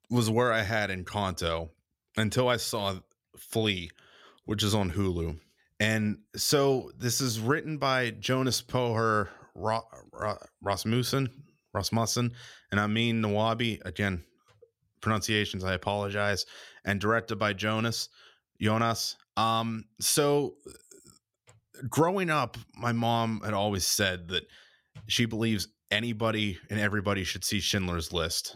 was where I had in Encanto until I saw Flea, which is on Hulu. And so, this is written by Jonas Poher Rosmussen, Ra, Ra, and I mean Nawabi, again, Pronunciations, I apologize. And directed by Jonas Jonas. Um, so growing up, my mom had always said that she believes anybody and everybody should see Schindler's list